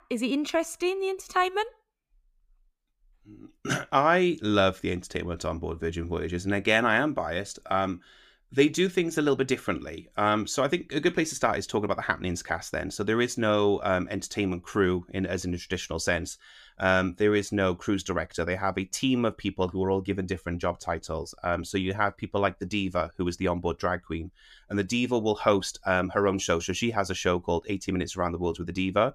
Is it interesting the entertainment? I love the entertainment on board Virgin Voyages and again, I am biased. Um they do things a little bit differently um, so i think a good place to start is talking about the happenings cast then so there is no um, entertainment crew in as in a traditional sense um, there is no cruise director they have a team of people who are all given different job titles um, so you have people like the diva who is the onboard drag queen and the diva will host um, her own show so she has a show called 80 minutes around the world with the diva